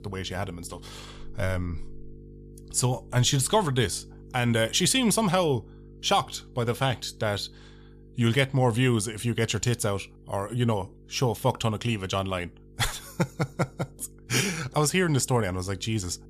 the way she had them and stuff um so and she discovered this and uh, she seemed somehow shocked by the fact that you'll get more views if you get your tits out or you know show a fuck ton of cleavage online I was hearing the story and I was like, Jesus,